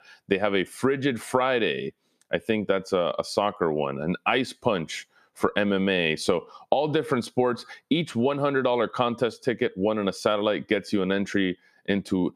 They have a frigid Friday. I think that's a, a soccer one, an ice punch for MMA. So all different sports. Each one hundred dollar contest ticket, one in a satellite, gets you an entry into.